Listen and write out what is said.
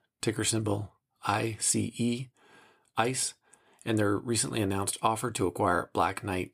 ticker symbol ICE, ICE, and their recently announced offer to acquire Black Knight